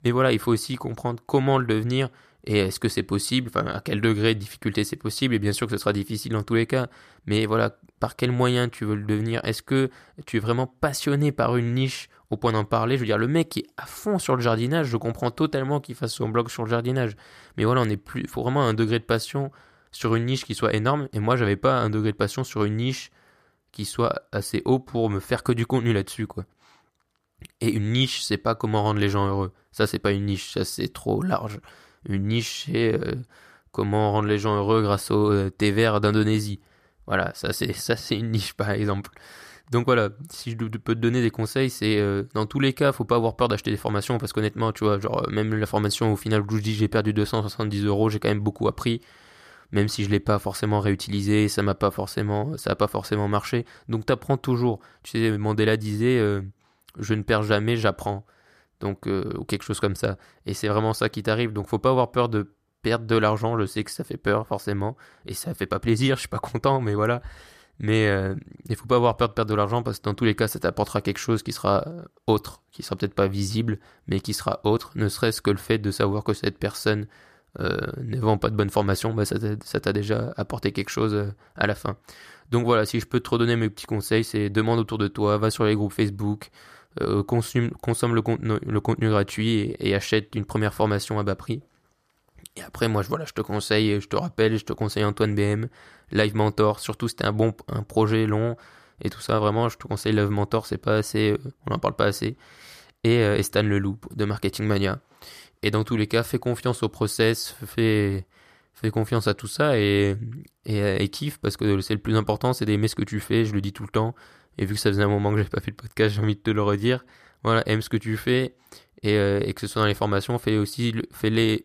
Mais voilà, il faut aussi comprendre comment le devenir. Et est-ce que c'est possible? Enfin, à quel degré de difficulté c'est possible? Et bien sûr que ce sera difficile dans tous les cas. Mais voilà, par quel moyen tu veux le devenir? Est-ce que tu es vraiment passionné par une niche au point d'en parler? Je veux dire, le mec qui est à fond sur le jardinage, je comprends totalement qu'il fasse son blog sur le jardinage. Mais voilà, il faut vraiment un degré de passion sur une niche qui soit énorme. Et moi, je n'avais pas un degré de passion sur une niche qui soit assez haut pour me faire que du contenu là-dessus, quoi. Et une niche, c'est pas comment rendre les gens heureux. Ça, c'est pas une niche. Ça, c'est trop large. Une niche et euh, comment rendre les gens heureux grâce au euh, thé vert d'Indonésie. Voilà, ça c'est ça c'est une niche par exemple. Donc voilà, si je peux te donner des conseils, c'est euh, dans tous les cas, faut pas avoir peur d'acheter des formations parce qu'honnêtement, tu vois, genre même la formation au final, où je dis j'ai perdu 270 euros, j'ai quand même beaucoup appris, même si je l'ai pas forcément réutilisé, ça m'a pas forcément ça a pas forcément marché. Donc tu apprends toujours. Tu sais Mandela disait, euh, je ne perds jamais, j'apprends. Donc euh, ou quelque chose comme ça et c'est vraiment ça qui t'arrive donc faut pas avoir peur de perdre de l'argent je sais que ça fait peur forcément et ça fait pas plaisir je suis pas content mais voilà mais il euh, faut pas avoir peur de perdre de l'argent parce que dans tous les cas ça t'apportera quelque chose qui sera autre qui sera peut-être pas visible mais qui sera autre ne serait-ce que le fait de savoir que cette personne euh, ne vend pas de bonne formation bah ça t'a, ça t'a déjà apporté quelque chose euh, à la fin donc voilà si je peux te redonner mes petits conseils c'est demande autour de toi va sur les groupes Facebook Consomme, consomme le contenu, le contenu gratuit et, et achète une première formation à bas prix et après moi je, voilà, je te conseille je te rappelle, je te conseille Antoine BM Live Mentor, surtout si t'es un bon un projet long et tout ça vraiment je te conseille Live Mentor, c'est pas assez on en parle pas assez et, et Stan Loup de Marketing Mania et dans tous les cas fais confiance au process fais, fais confiance à tout ça et, et, et kiffe parce que c'est le plus important, c'est d'aimer ce que tu fais je le dis tout le temps et vu que ça faisait un moment que j'avais pas fait le podcast, j'ai envie de te le redire. Voilà, aime ce que tu fais et, euh, et que ce soit dans les formations, fais aussi, le, fais les,